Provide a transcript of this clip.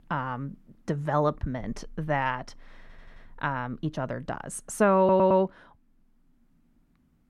um, development that um, each other does. So,